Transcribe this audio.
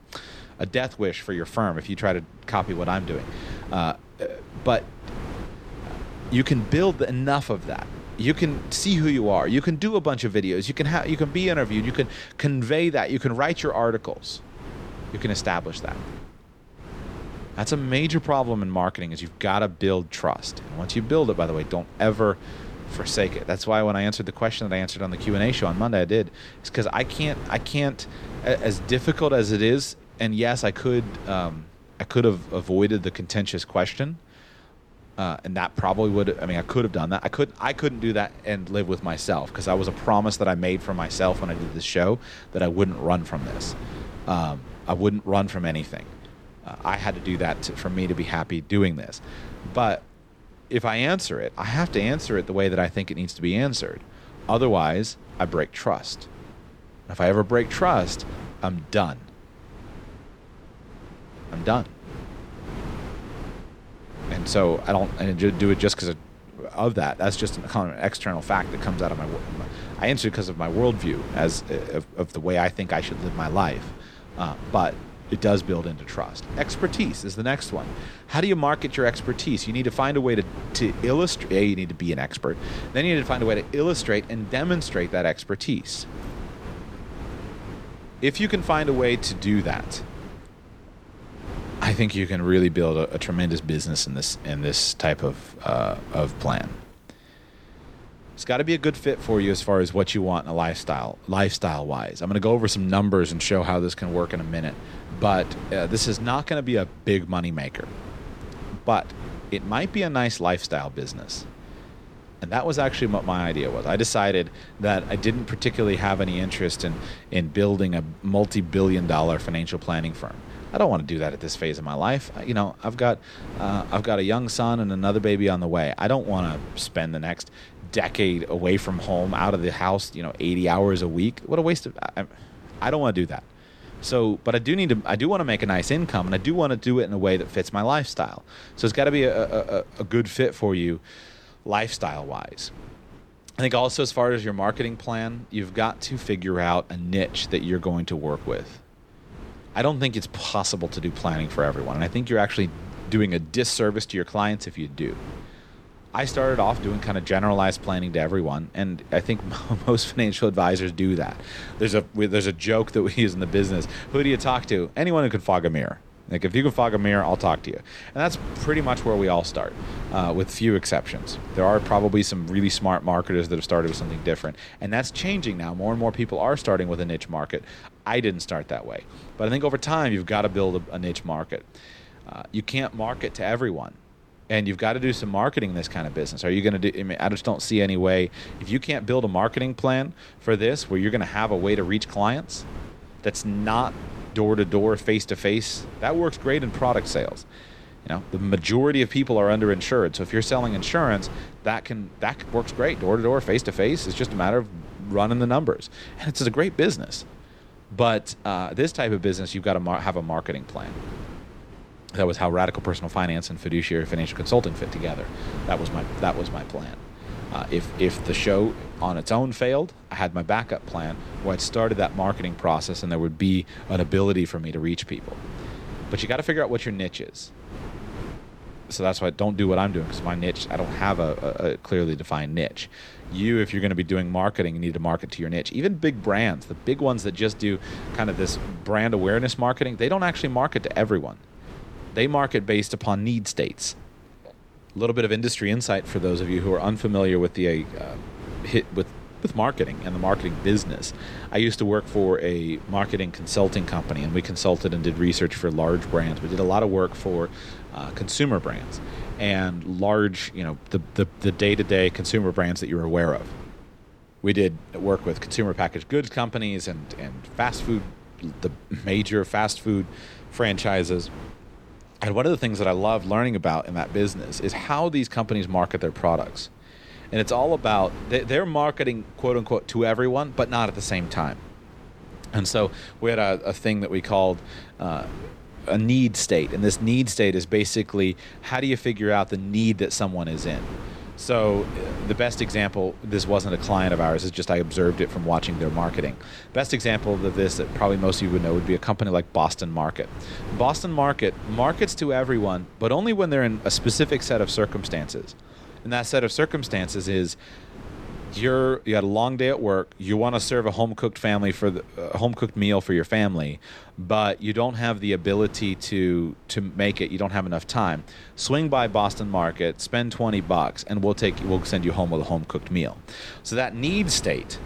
a death wish for your firm if you try to copy what I'm doing. Uh, but you can build enough of that. You can see who you are. You can do a bunch of videos. You can ha- You can be interviewed. You can convey that. You can write your articles. You can establish that. That's a major problem in marketing is you've got to build trust, and once you build it, by the way, don't ever forsake it. That's why when I answered the question that I answered on the Q and A show on Monday, I did It's because I can't. I can't. As difficult as it is, and yes, I could. Um, I could have avoided the contentious question, uh, and that probably would. I mean, I could have done that. I could I couldn't do that and live with myself because I was a promise that I made for myself when I did this show that I wouldn't run from this. Um, i wouldn't run from anything uh, i had to do that to, for me to be happy doing this but if i answer it i have to answer it the way that i think it needs to be answered otherwise i break trust if i ever break trust i'm done i'm done and so i don't and I do it just because of, of that that's just an external fact that comes out of my, my i answer it because of my worldview as, of, of the way i think i should live my life uh, but it does build into trust. Expertise is the next one. How do you market your expertise? You need to find a way to, to illustrate, you need to be an expert. Then you need to find a way to illustrate and demonstrate that expertise. If you can find a way to do that, I think you can really build a, a tremendous business in this, in this type of, uh, of plan it's got to be a good fit for you as far as what you want in a lifestyle, lifestyle-wise. I'm going to go over some numbers and show how this can work in a minute, but uh, this is not going to be a big money maker. But it might be a nice lifestyle business. And that was actually what my idea was. I decided that I didn't particularly have any interest in in building a multi billion dollar financial planning firm. I don't want to do that at this phase of my life. You know, I've got uh, I've got a young son and another baby on the way. I don't want to spend the next decade away from home, out of the house. You know, eighty hours a week. What a waste of! I, I don't want to do that. So, but I do need to. I do want to make a nice income, and I do want to do it in a way that fits my lifestyle. So it's got to be a a, a good fit for you. Lifestyle-wise I think also as far as your marketing plan, you've got to figure out a niche that you're going to work with. I don't think it's possible to do planning for everyone, and I think you're actually doing a disservice to your clients if you do. I started off doing kind of generalized planning to everyone, and I think most financial advisors do that. There's a, we, there's a joke that we use in the business. Who do you talk to? Anyone who could fog a mirror? like if you can fog a mirror i'll talk to you and that's pretty much where we all start uh, with few exceptions there are probably some really smart marketers that have started with something different and that's changing now more and more people are starting with a niche market i didn't start that way but i think over time you've got to build a niche market uh, you can't market to everyone and you've got to do some marketing in this kind of business are you going to do, i mean i just don't see any way if you can't build a marketing plan for this where you're going to have a way to reach clients that's not door-to-door face-to-face that works great in product sales you know the majority of people are underinsured so if you're selling insurance that can that works great door-to-door face-to-face it's just a matter of running the numbers and it's a great business but uh, this type of business you've got to mar- have a marketing plan that was how radical personal finance and fiduciary financial consulting fit together that was my that was my plan uh, if, if the show on its own failed, I had my backup plan where I'd started that marketing process and there would be an ability for me to reach people. But you got to figure out what your niche is. So that's why I don't do what I'm doing because my niche, I don't have a, a clearly defined niche. You, if you're going to be doing marketing, you need to market to your niche. Even big brands, the big ones that just do kind of this brand awareness marketing, they don't actually market to everyone, they market based upon need states. A little bit of industry insight for those of you who are unfamiliar with the uh, hit with with marketing and the marketing business i used to work for a marketing consulting company and we consulted and did research for large brands we did a lot of work for uh, consumer brands and large you know the, the the day-to-day consumer brands that you're aware of we did work with consumer packaged goods companies and and fast food the major fast food franchises and one of the things that I love learning about in that business is how these companies market their products. And it's all about, they're marketing, quote unquote, to everyone, but not at the same time. And so we had a, a thing that we called uh, a need state. And this need state is basically how do you figure out the need that someone is in? So, the best example, this wasn't a client of ours, it's just I observed it from watching their marketing. Best example of this that probably most of you would know would be a company like Boston Market. Boston Market markets to everyone, but only when they're in a specific set of circumstances. And that set of circumstances is, you're you had a long day at work you want to serve a home cooked uh, meal for your family but you don't have the ability to, to make it you don't have enough time swing by boston market spend 20 bucks and we'll take we'll send you home with a home cooked meal so that need state